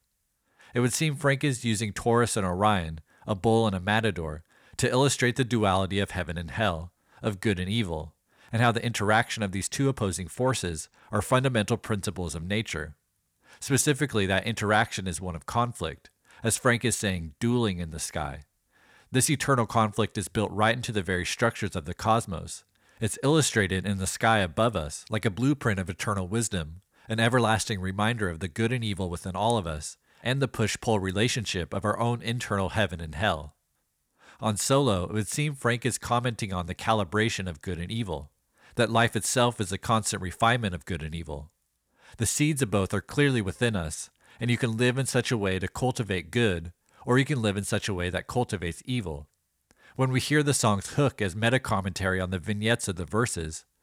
It would seem Frank is using Taurus and Orion, a bull and a matador, to illustrate the duality of heaven and hell, of good and evil, and how the interaction of these two opposing forces are fundamental principles of nature. Specifically, that interaction is one of conflict. As Frank is saying, dueling in the sky. This eternal conflict is built right into the very structures of the cosmos. It's illustrated in the sky above us, like a blueprint of eternal wisdom, an everlasting reminder of the good and evil within all of us, and the push pull relationship of our own internal heaven and hell. On Solo, it would seem Frank is commenting on the calibration of good and evil, that life itself is a constant refinement of good and evil. The seeds of both are clearly within us. And you can live in such a way to cultivate good, or you can live in such a way that cultivates evil. When we hear the song's hook as meta commentary on the vignettes of the verses,